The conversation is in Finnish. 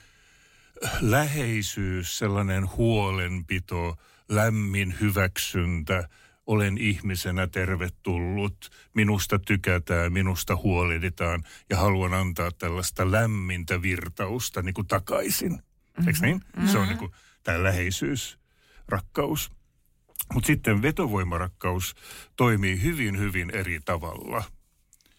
Läheisyys, sellainen huolenpito, lämmin hyväksyntä, olen ihmisenä tervetullut, minusta tykätään, minusta huolehditaan ja haluan antaa tällaista lämmintä virtausta niin kuin takaisin. Mm-hmm. niin? Mm-hmm. Se on niin kuin, tämä läheisyys, rakkaus. Mutta sitten vetovoimarakkaus toimii hyvin hyvin eri tavalla.